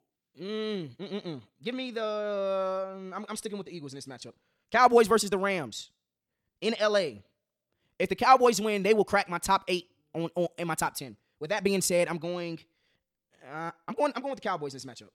Mm. Mm-mm-mm give me the I'm, I'm sticking with the eagles in this matchup cowboys versus the rams in la if the cowboys win they will crack my top eight on, on in my top ten with that being said i'm going uh, i'm going i'm going with the cowboys in this matchup